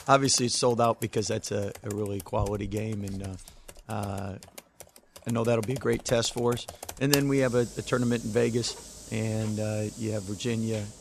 obviously it's sold out because that's a, a really quality game. And uh, uh, I know that'll be a great test for us. And then we have a, a tournament in Vegas, and uh, you have Virginia,